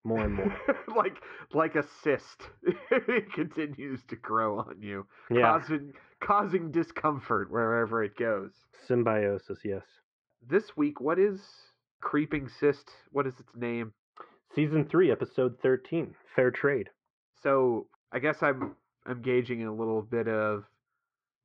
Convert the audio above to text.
more and more like like a cyst it continues to grow on you yeah. causing, causing discomfort wherever it goes symbiosis yes this week what is creeping cyst what is its name season 3 episode 13 fair trade so i guess I'm, I'm gauging in a little bit of